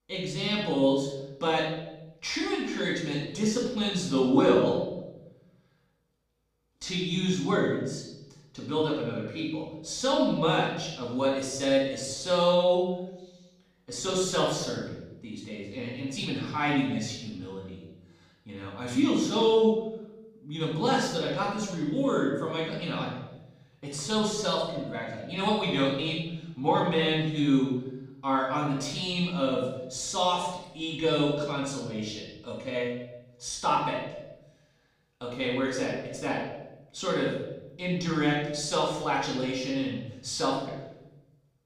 examples, but true encouragement disciplines the will to use words to build up another people. So much of what is said is so. It's so self-serving these days, and it's even hiding his humility. You know, I feel so, you know, blessed that I got this reward from my, you know, like it's so self-congratulating. You know what? We don't need more men who are on the team of soft ego consolation. Okay, stop it. Okay, where it's that? It's that sort of indirect self flatellation and self.